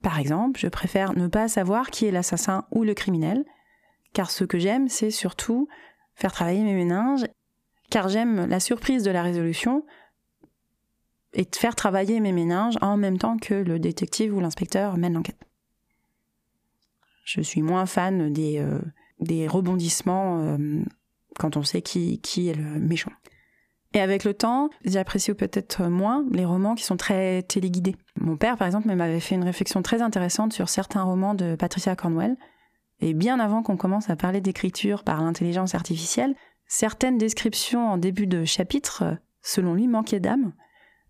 Par exemple, je préfère ne pas savoir qui est l'assassin ou le criminel. Car ce que j'aime, c'est surtout faire travailler mes méninges, car j'aime la surprise de la résolution et de faire travailler mes méninges en même temps que le détective ou l'inspecteur mène l'enquête. Je suis moins fan des, euh, des rebondissements euh, quand on sait qui, qui est le méchant. Et avec le temps, j'apprécie ou peut-être moins les romans qui sont très téléguidés. Mon père, par exemple, m'avait fait une réflexion très intéressante sur certains romans de Patricia Cornwell. Et bien avant qu'on commence à parler d'écriture par l'intelligence artificielle, certaines descriptions en début de chapitre, selon lui, manquaient d'âme